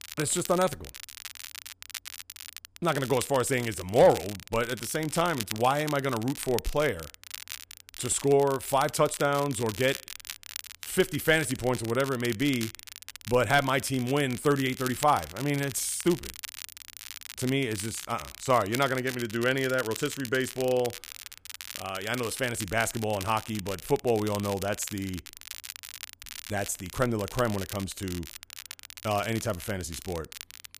it's just unethical. I'm not going to go as far as saying it's immoral. But at the same time, it's why am I going to root for a player to score five touchdowns or get 50 fantasy points or whatever it may be, but have my team win 38 35? I mean, it's stupid. To me, it's just uh uh-uh, uh sorry, you're not gonna get me to do any of that. Rotisserie baseball. Uh yeah, I know there's fantasy basketball and hockey, but football we all know that's the that's the creme de la creme when it comes to uh, any type of fantasy sport.